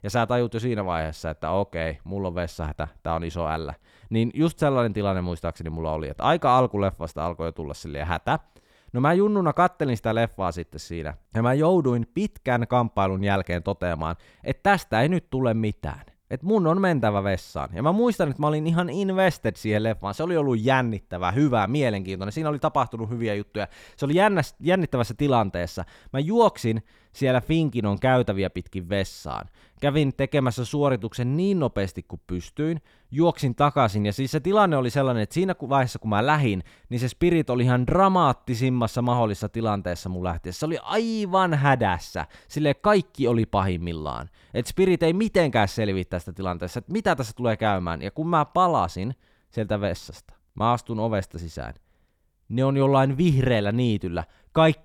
ja sä tajut jo siinä vaiheessa, että okei, mulla on vessahätä, tää on iso L. Niin just sellainen tilanne muistaakseni mulla oli, että aika alku leffasta alkoi jo tulla silleen hätä. No mä junnuna kattelin sitä leffaa sitten siinä, ja mä jouduin pitkän kamppailun jälkeen toteamaan, että tästä ei nyt tule mitään. Että mun on mentävä vessaan. Ja mä muistan, että mä olin ihan invested siihen leffaan. Se oli ollut jännittävä, hyvä, mielenkiintoinen. Siinä oli tapahtunut hyviä juttuja. Se oli jännä, jännittävässä tilanteessa. Mä juoksin siellä Finkinon käytäviä pitkin vessaan. Kävin tekemässä suorituksen niin nopeasti kuin pystyin, juoksin takaisin. Ja siis se tilanne oli sellainen, että siinä vaiheessa kun mä lähdin, niin se Spirit oli ihan dramaattisimmassa mahdollisessa tilanteessa mun lähtiessä. Se oli aivan hädässä, sille kaikki oli pahimmillaan. Että Spirit ei mitenkään selvittää tästä tilanteessa, että mitä tässä tulee käymään. Ja kun mä palasin sieltä vessasta, mä astun ovesta sisään. Ne on jollain vihreällä niityllä.